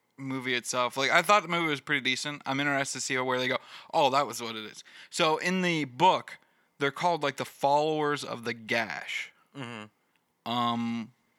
movie itself. Like I thought the movie was pretty decent. I'm interested to see where they go. Oh, that was what it is. So in the book, they're called like the followers of the Gash. Mm-hmm. Um.